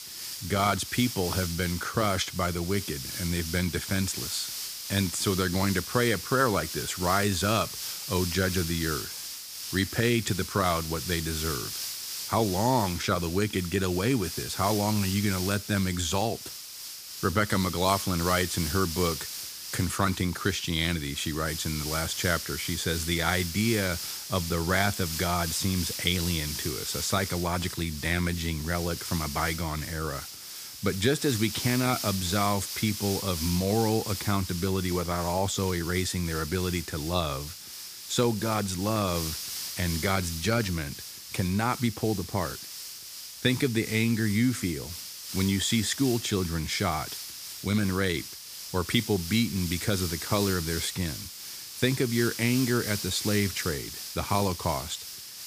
God's people have been crushed by the wicked and they've been defenseless. And so they're going to pray a prayer like this Rise up, O judge of the earth. Repay to the proud what they deserve. How long shall the wicked get away with this? How long are you going to let them exalt? Rebecca McLaughlin writes in her book, Confronting Christianity. She writes in the last chapter, she says, The idea of the wrath of God seems alien to us, a psychologically damaging relic from a bygone era. But just as we cannot absolve people of moral accountability without also erasing their ability to love, so God's love and God's judgment cannot be pulled apart. Think of the anger you feel when you see school children shot, women raped, or people beaten because of the color of their skin. Think of your anger at the slave trade, the Holocaust,